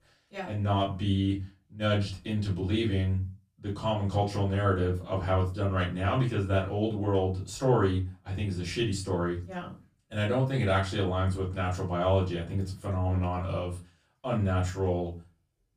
and not be nudged into believing. The common cultural narrative of how it's done right now, because that old world story, I think, is a shitty story. Yeah, and I don't think it actually aligns with natural biology. I think it's a phenomenon of unnatural